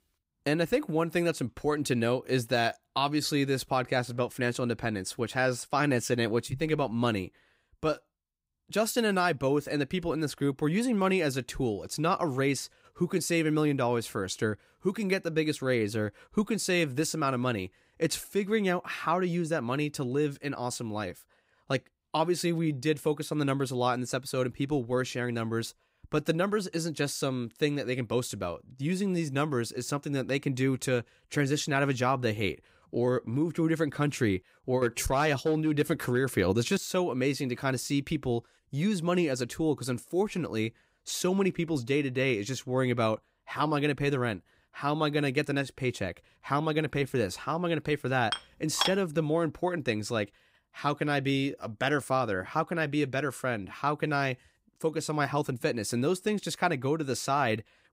And I think one thing that's important to note is that obviously this podcast is about financial independence, which has finance in it, which you think about money. But Justin and I, both, and the people in this group, we're using money as a tool. It's not a race who can save a million dollars first, or who can get the biggest raise, or who can save this amount of money. It's figuring out how to use that money to live an awesome life. Like, Obviously we did focus on the numbers a lot in this episode and people were sharing numbers but the numbers isn't just some thing that they can boast about using these numbers is something that they can do to transition out of a job they hate or move to a different country or try a whole new different career field it's just so amazing to kind of see people use money as a tool because unfortunately so many people's day to day is just worrying about how am i going to pay the rent how am i going to get the next paycheck how am i going to pay for this how am i going to pay for that instead of the more important things like how can I be a better father? How can I be a better friend? How can I focus on my health and fitness? And those things just kind of go to the side